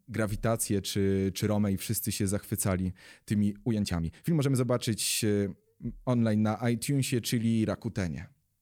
grawitację czy, czy Romę i wszyscy się zachwycali tymi ujęciami. Film możemy zobaczyć... Online na iTunesie, czyli rakutenie.